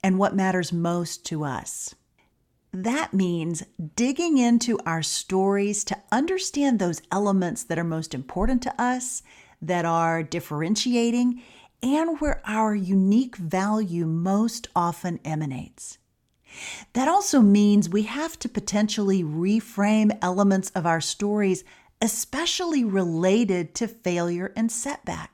and what matters most to us? That means digging into our stories to understand those elements that are most important to us, that are differentiating. And where our unique value most often emanates. That also means we have to potentially reframe elements of our stories, especially related to failure and